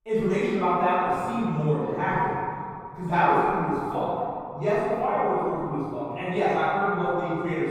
information about that or see more of it happen, because that was cool as fuck. Yes, the fireworks were cool as fuck, and yes, I heard what the creator